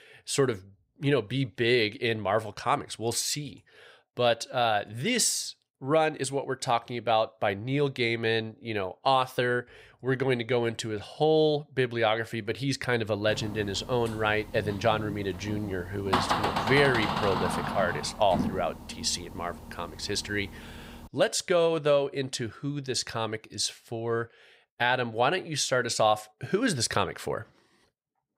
sort of you know be big in marvel comics we'll see but uh this Run is what we're talking about by Neil Gaiman, you know, author. We're going to go into his whole bibliography, but he's kind of a legend in his own right. And then John Romita Jr., who is, you know, very prolific artist all throughout DC and Marvel Comics history. Let's go, though, into who this comic is for. Adam, why don't you start us off? Who is this comic for?